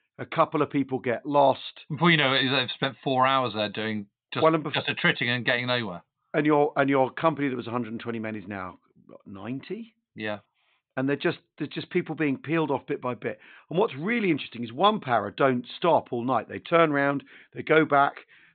a couple of people get lost. we well, you know they've spent four hours there doing just, well, before, just a tritting and getting nowhere and your and your company that was 120 men is now 90 yeah and they're just there's just people being peeled off bit by bit and what's really interesting is one para don't stop all night they turn around they go back they,